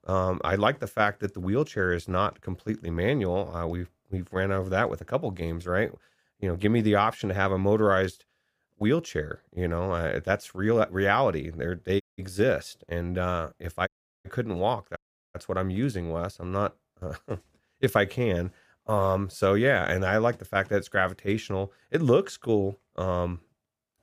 I like the fact that the wheelchair is not completely manual. Uh, we've we've ran over that with a couple games, right? You know, give me the option to have a motorized wheelchair. You know, uh, that's real reality. They're, they exist. And uh, if I couldn't walk, that's what I'm using, Wes. I'm not. Uh, if I can um so yeah and i like the fact that it's gravitational it looks cool um